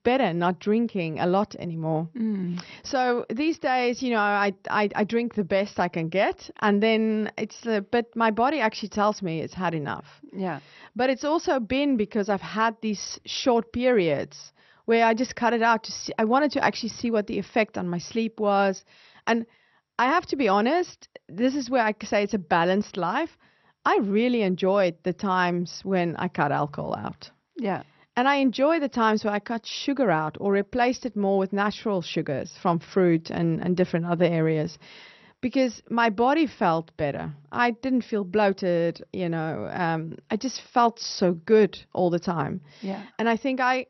better not drinking a lot anymore. Mm. So these days, you know, I, I, I drink the best I can get. And then it's, but my body actually tells me it's had enough. Yeah. But it's also been because I've had these short periods where I just cut it out to see, I wanted to actually see what the effect on my sleep was. And, I have to be honest. This is where I say it's a balanced life. I really enjoyed the times when I cut alcohol out. Yeah, and I enjoy the times where I cut sugar out or replaced it more with natural sugars from fruit and, and different other areas, because my body felt better. I didn't feel bloated. You know, um, I just felt so good all the time. Yeah, and I think I,